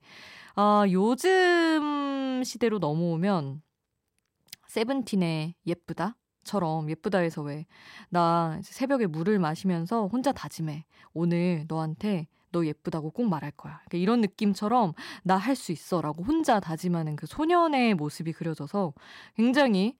아 요즘 시대로 넘어오면 세븐틴의 예쁘다처럼 예쁘다에서 왜나 새벽에 물을 마시면서 혼자 다짐해 오늘 너한테 너 예쁘다고 꼭 말할 거야 그러니까 이런 느낌처럼 나할수 있어라고 혼자 다짐하는 그 소년의 모습이 그려져서 굉장히.